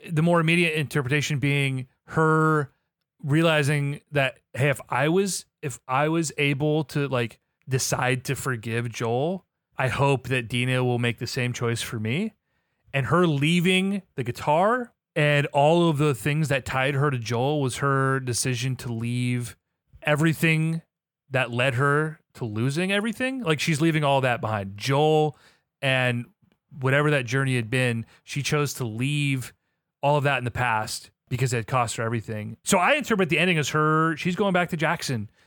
the more immediate interpretation being her realizing that hey if i was if i was able to like decide to forgive joel i hope that dina will make the same choice for me and her leaving the guitar and all of the things that tied her to joel was her decision to leave everything that led her to losing everything like she's leaving all that behind joel and whatever that journey had been she chose to leave all of that in the past because it had cost her everything so i interpret the ending as her she's going back to jackson